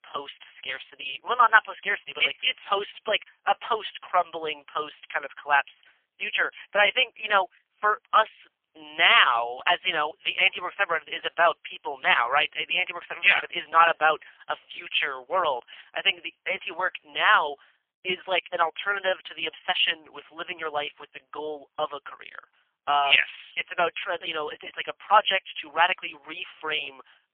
post scarcity well not, not post scarcity but it, like it's, post like a post crumbling post kind of collapse future but I think you know for us now as you know the anti work subreddit is about people now right the anti work subreddit yeah. is not about a future world I think the anti work now is like an alternative to the obsession with living your life with the goal of a career. Um, yes, it's about you know it's it's like a project to radically reframe